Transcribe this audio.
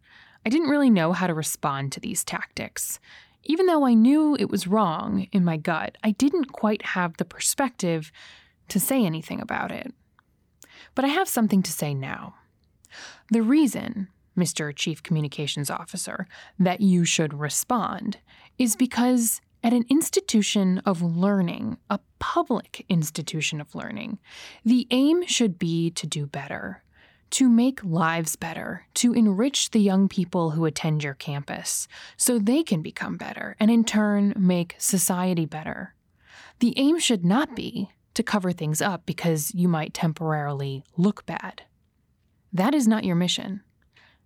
I didn't really know how to respond to these tactics. Even though I knew it was wrong in my gut, I didn't quite have the perspective to say anything about it. But I have something to say now. The reason, Mr. Chief Communications Officer, that you should respond is because at an institution of learning, a public institution of learning, the aim should be to do better, to make lives better, to enrich the young people who attend your campus so they can become better and in turn make society better. The aim should not be. To cover things up because you might temporarily look bad. That is not your mission.